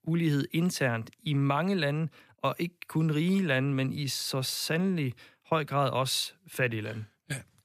ulighed internt i mange lande, og ikke kun rige lande, men i så sandelig i grad også fattige Ja,